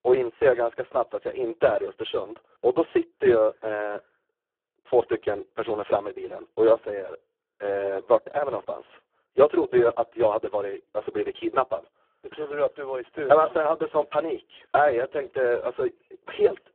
Och inser ganska snabbt att jag inte är i Östersund. Och då sitter ju eh, två stycken personer framme i bilen. Och jag säger, eh, vart är vi någonstans? Jag trodde ju att jag hade varit, alltså blivit kidnappad. Du trodde du att du var i stugan? Alltså jag hade sån panik. Nej, jag tänkte, alltså, helt